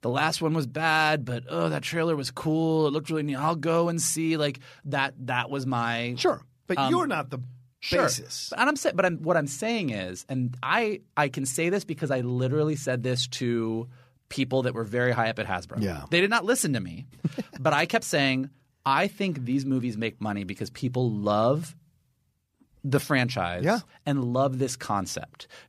the last one was bad, but oh, uh, that trailer was cool. It looked really neat. I'll go and see. Like that. That was my sure. But um, you're not the sure. basis. But I'm saying, but I'm, what I'm saying is, and I, I can say this because I literally said this to. People that were very high up at Hasbro. Yeah. They did not listen to me. but I kept saying, I think these movies make money because people love the franchise yeah. and love this concept.